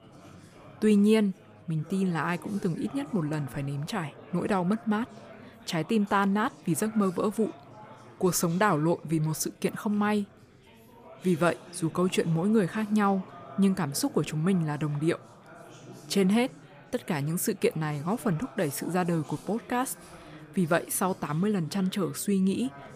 Tuy nhiên, mình tin là ai cũng từng ít nhất một lần phải nếm trải nỗi đau mất mát, trái tim tan nát vì giấc mơ vỡ vụn cuộc sống đảo lộn vì một sự kiện không may. Vì vậy, dù câu chuyện mỗi người khác nhau, nhưng cảm xúc của chúng mình là đồng điệu. Trên hết, tất cả những sự kiện này góp phần thúc đẩy sự ra đời của podcast. Vì vậy, sau 80 lần chăn trở suy nghĩ,